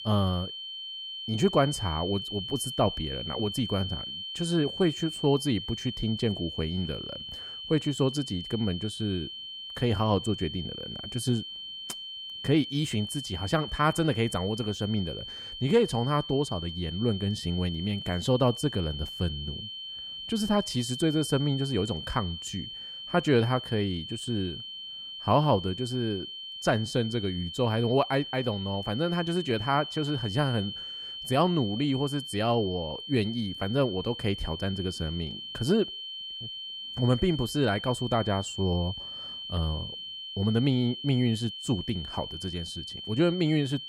呃，你去观察我，我不知道别人呐、啊，我自己观察，就是会去说自己不去听见骨回应的人，会去说自己根本就是可以好好做决定的人呐、啊，就是可以依循自己，好像他真的可以掌握这个生命的人，你可以从他多少的言论跟行为里面感受到这个人的愤怒。就是他其实对这生命就是有一种抗拒，他觉得他可以就是好好的就是战胜这个宇宙，还是我 I, I don't know，反正他就是觉得他就是很像很，只要努力或是只要我愿意，反正我都可以挑战这个生命。可是我们并不是来告诉大家说，呃。我们的命命运是注定好的这件事情，我觉得命运是